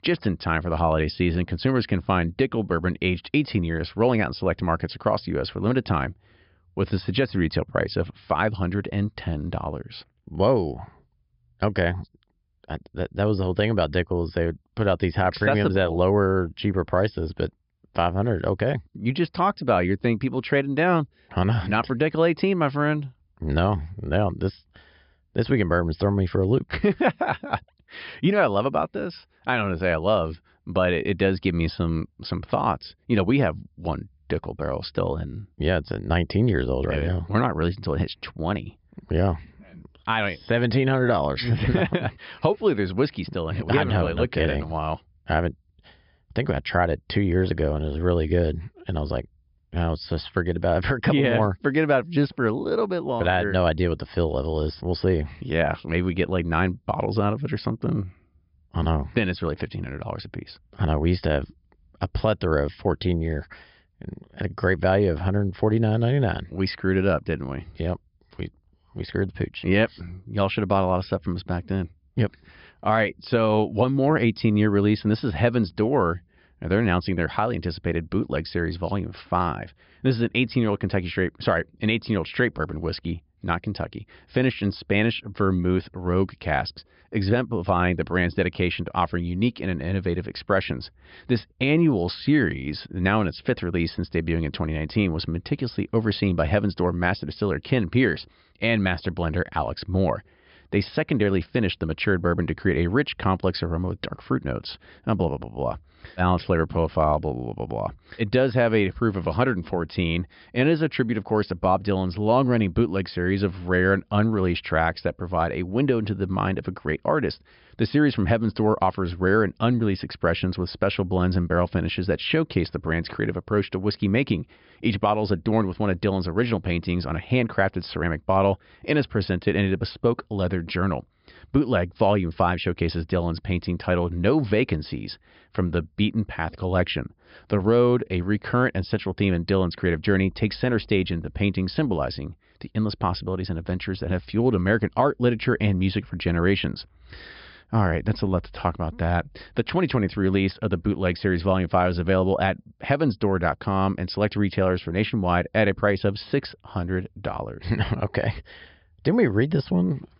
just in time for the holiday season consumers can find dickel bourbon aged 18 years rolling out in select markets across the us for limited time with a suggested retail price of $510 whoa okay I, that, that was the whole thing about dickel they would put out these high Accessible. premiums at lower cheaper prices but 500 okay you just talked about your thing people trading down oh no not for dickel 18 my friend no no this, this weekend burman's throwing me for a loop you know what i love about this i don't want to say i love but it, it does give me some some thoughts you know we have one dickel barrel still in yeah it's at 19 years old right now. we're not releasing until it hits 20 yeah I don't hundred dollars. Hopefully, there's whiskey still in it. We I haven't know, really no looked at it any. in a while. I haven't. I think I tried it two years ago, and it was really good. And I was like, oh, let's just forget about it for a couple yeah, more. Forget about it just for a little bit longer. But I had no idea what the fill level is. We'll see. Yeah, maybe we get like nine bottles out of it or something. I don't know. Then it's really fifteen hundred dollars a piece. I know. We used to have a plethora of fourteen year at a great value of one hundred forty nine ninety nine. We screwed it up, didn't we? Yep we screwed the pooch yep y'all should have bought a lot of stuff from us back then yep all right so one more 18 year release and this is heaven's door now they're announcing their highly anticipated bootleg series volume 5 this is an 18 year old kentucky straight sorry an 18 year old straight bourbon whiskey not Kentucky, finished in Spanish vermouth rogue casks, exemplifying the brand's dedication to offering unique and innovative expressions. This annual series, now in its fifth release since debuting in 2019, was meticulously overseen by Heaven's Door master distiller Ken Pierce and master blender Alex Moore they secondarily finished the matured bourbon to create a rich complex aroma with dark fruit notes. Blah, blah, blah, blah. Balanced flavor profile, blah, blah, blah, blah, blah. It does have a proof of 114, and it is a tribute, of course, to Bob Dylan's long-running bootleg series of rare and unreleased tracks that provide a window into the mind of a great artist. The series from Heaven's Door offers rare and unreleased expressions with special blends and barrel finishes that showcase the brand's creative approach to whiskey making. Each bottle is adorned with one of Dylan's original paintings on a handcrafted ceramic bottle and is presented in a bespoke leather journal bootleg volume 5 showcases dylan's painting titled no vacancies from the beaten path collection the road a recurrent and central theme in dylan's creative journey takes center stage in the painting symbolizing the endless possibilities and adventures that have fueled american art literature and music for generations all right that's a lot to talk about that the 2023 release of the bootleg series volume 5 is available at heavensdoor.com and select retailers for nationwide at a price of $600 okay didn't we read this one a